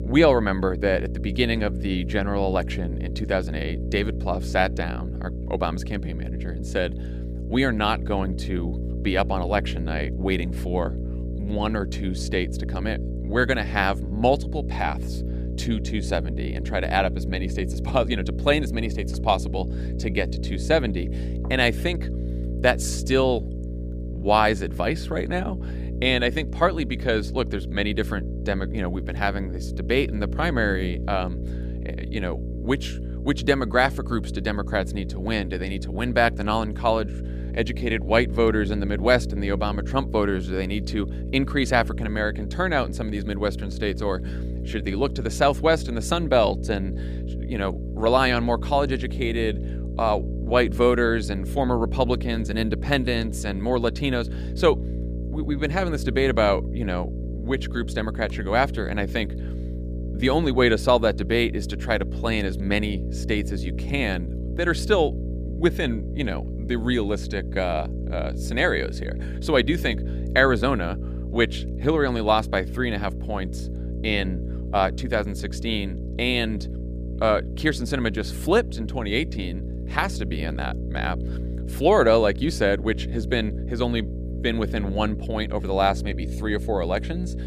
we all remember that at the beginning of the general election in 2008, david plough sat down, our obama's campaign manager, and said, we are not going to, be up on election night waiting for one or two states to come in we're going to have multiple paths to 270 and try to add up as many states as possible you know to play in as many states as possible to get to 270 and i think that's still wise advice right now and i think partly because look there's many different demo- you know we've been having this debate in the primary um you know which which demographic groups do Democrats need to win? Do they need to win back the non-college educated white voters in the Midwest and the Obama-Trump voters? Do they need to increase African-American turnout in some of these Midwestern states, or should they look to the Southwest and the Sun Belt and, you know, rely on more college-educated uh, white voters and former Republicans and Independents and more Latinos? So we- we've been having this debate about you know which groups Democrats should go after, and I think. The only way to solve that debate is to try to play in as many states as you can that are still within, you know, the realistic uh, uh, scenarios here. So I do think Arizona, which Hillary only lost by three and a half points in uh, 2016, and uh, Kirsten Cinema just flipped in 2018, has to be in that map. Florida, like you said, which has been has only been within one point over the last maybe three or four elections,